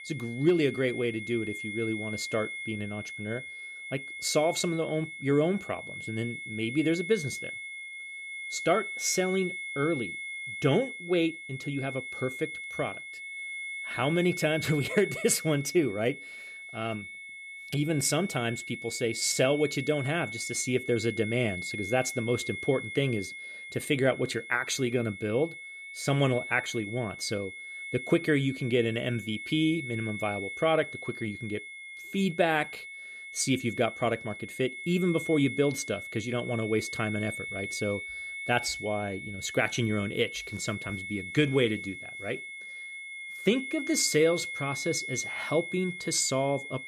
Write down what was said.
It's a g- really a great way to do it if you really want to start being an entrepreneur. Like solve some of the own, your own problems, and then maybe there's a business there. Start selling early. Don't wait until you have a perfect product. How many times have we heard this one too, right? Um, even sometimes people say sell what you don't have just to see if there's a demand because so, that's the most important thing is to figure out what you're actually going to build someone will actually want so the quicker you can get an mvp minimum viable product the quicker you can get feedback see if you've got product market fit even before you build stuff because you don't want to waste time and effort right so that's why you know scratching your own itch can sometimes be a good way to do that right Think of the sales process as helping to solve a